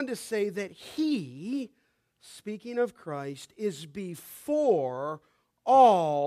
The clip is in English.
to say that He, speaking of Christ, is before all